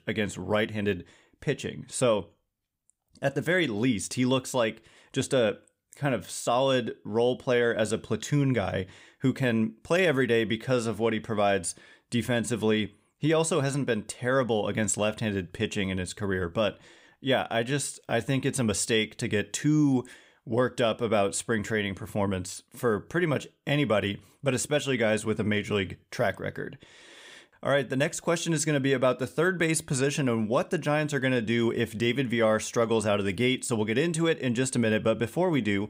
against right handed pitching. So at the very least, he looks like just a, kind of solid role player as a platoon guy who can play every day because of what he provides defensively. He also hasn't been terrible against left-handed pitching in his career, but yeah, I just I think it's a mistake to get too worked up about spring training performance for pretty much anybody, but especially guys with a major league track record. All right, the next question is going to be about the third base position and what the Giants are going to do if David VR struggles out of the gate. So we'll get into it in just a minute. But before we do,